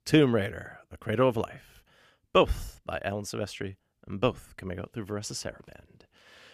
Tomb Raider, The Cradle of Life, both by Alan Silvestri and both coming out through Veressa Saraband.